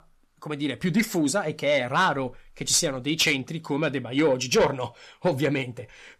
come dire, più diffusa è che è raro che ci siano dei centri come a Debaio oggigiorno, ovviamente.